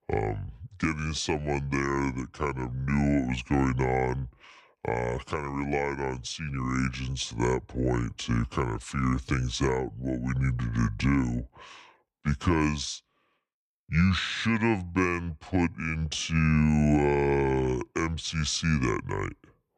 getting someone there that kind of knew what was going on uh, kind of relied on senior agents at that point to kind of figure things out and what we needed to do because you should have been put into uh, mcc that night